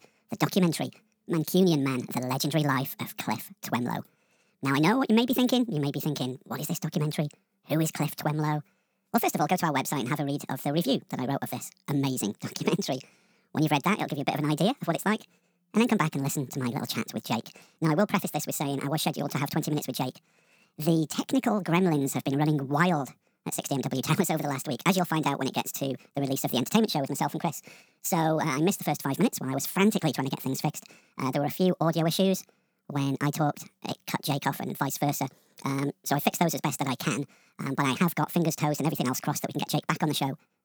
the documentary Mancunian Man The Legendary Life of Cliff Twemlow. Now, I know what you may be thinking. You may be thinking, what is this documentary? Who is Cliff Twemlow? Well, first of all, go to our website and have a read of the review that I wrote of this amazing documentary. When you've read that, it'll give you a bit of an idea of what it's like. And then come back and listen to my little chat with Jake. Now, I will preface this with saying I was scheduled to have 20 minutes with Jake. The technical gremlins have been running wild at 60 MW Towers over the last week, as you'll find out when it gets to the release of the entertainment show with myself and Chris. So, uh, I missed the first five minutes while I was frantically trying to get things fixed. Uh, there were a few audio issues when I talked. It cut Jake off and vice versa. Um, so, I fixed those as best that I can. Um, but I have got fingers toes and everything else crossed that we can get Jake back on the show